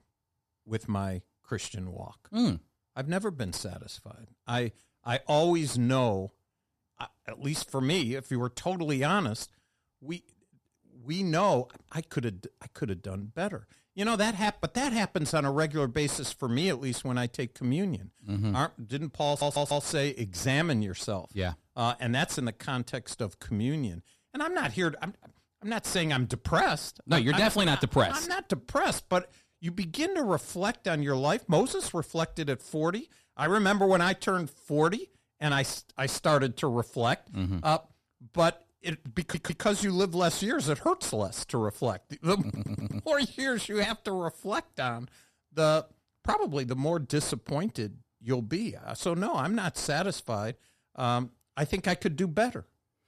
with my Christian walk. Mm. I've never been satisfied. I, I always know, at least for me, if you were totally honest. We we know I could have I could have done better. You know that hap- but that happens on a regular basis for me, at least when I take communion. Mm-hmm. Our, didn't Paul say, "Examine yourself"? Yeah, uh, and that's in the context of communion. And I'm not here. To, I'm, I'm not saying I'm depressed. No, you're I'm, definitely not depressed. I, I'm not depressed, but you begin to reflect on your life. Moses reflected at 40. I remember when I turned 40, and I, I started to reflect. Mm-hmm. Uh, but. It, because you live less years, it hurts less to reflect. The more years you have to reflect on, the probably the more disappointed you'll be. So no, I'm not satisfied. Um, I think I could do better.